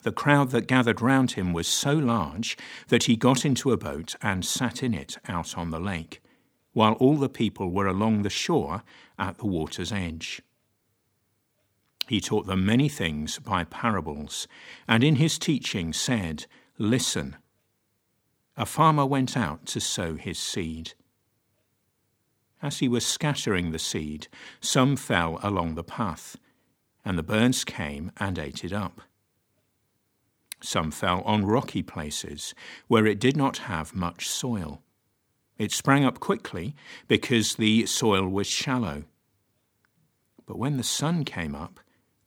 The crowd that gathered round him was so large that he got into a boat and sat in it out on the lake, while all the people were along the shore at the water's edge. He taught them many things by parables, and in his teaching said, Listen. A farmer went out to sow his seed. As he was scattering the seed, some fell along the path, and the birds came and ate it up. Some fell on rocky places, where it did not have much soil. It sprang up quickly, because the soil was shallow. But when the sun came up,